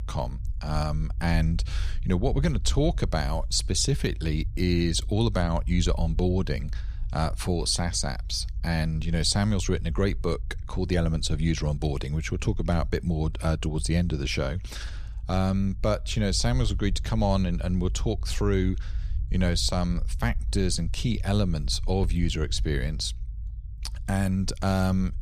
Um, and, you know, what we're going to talk about specifically is all about user onboarding uh, for SaaS apps. And, you know, Samuel's written a great book called The Elements of User Onboarding, which we'll talk about a bit more uh, towards the end of the show. Um, but, you know, Samuel's agreed to come on and, and we'll talk through, you know, some factors and key elements of user experience. And um,